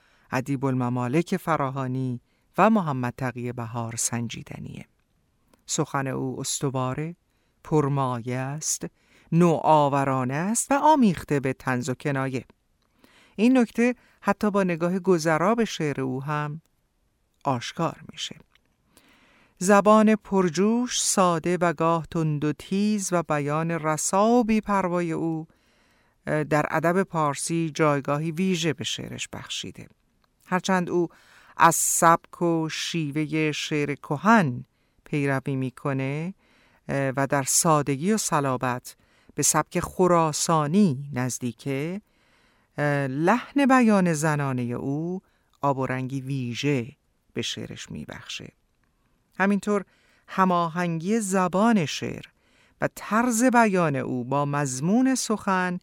عدیب الممالک فراهانی و محمد تقیه بهار سنجیدنیه. سخن او استواره، پرمایه است، نوآورانه است و آمیخته به تنز و کنایه. این نکته حتی با نگاه گذرا به شعر او هم آشکار میشه. زبان پرجوش، ساده و گاه تند و تیز و بیان رسا و بیپروای او در ادب پارسی جایگاهی ویژه به شعرش بخشیده. هرچند او از سبک و شیوه شعر کوهن پیروی میکنه و در سادگی و صلابت به سبک خراسانی نزدیکه لحن بیان زنانه او آب و رنگی ویژه به شعرش میبخشه. همینطور هماهنگی زبان شعر و طرز بیان او با مضمون سخن